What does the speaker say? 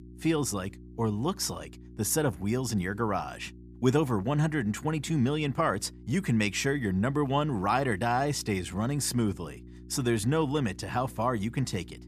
feels like, or looks like the set of wheels in your garage. With over 122 million parts, you can make sure your number one ride or die stays running smoothly, so there's no limit to how far you can take it.